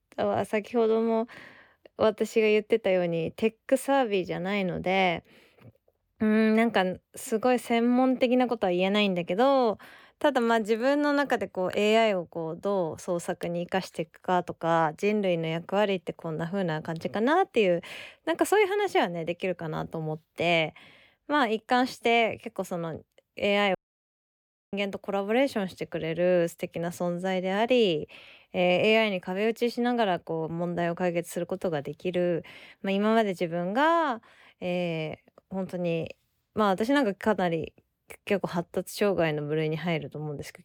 先ほども私が言ってたようにテックサービィじゃないのでうん、なんかすごい専門的なことは言えないんだけどただまあ自分の中でこう AI をこうどう創作に生かしていくかとか人類の役割ってこんなふうな感じかなっていうなんかそういう話はねできるかなと思って。まあ一貫して結構その AI 間とコラボレーションしてくれる素敵な存在であり、AI に壁打ちしながらこう問題を解決することができる。まあ今まで自分が、ええ、本当に、まあ私なんかかなり結構発達障害の部類に入ると思うんです